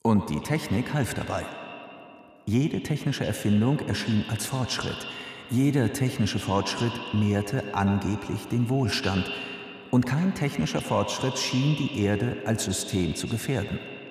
Und die Technik half dabei. Jede technische Erfindung erschien als Fortschritt, jeder technische Fortschritt mehrte angeblich den Wohlstand, und kein technischer Fortschritt schien die Erde als System zu gefährden.